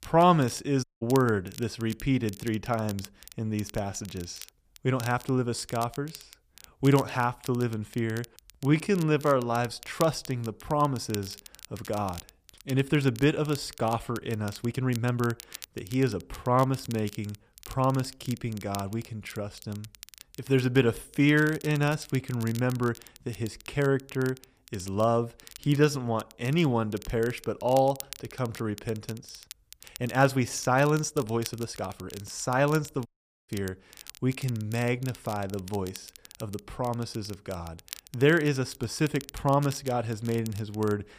Promise is word that's repeated three times in these passages. We don't have to live as scoffers, we don't have to live in fear. We can live our lives trusting the promises of God. And if there's a bit of a scoffer in us, we can remember that he is a promise making, promise keeping God. We can trust him. If there's a bit of fear in us, we can remember that his character is love. He doesn't want anyone to perish, but all to come to repentance. And as we silence the voice of the scoffer and silence the fear, we can magnify the voice of the promises of God. There is a specific promise God has made in his word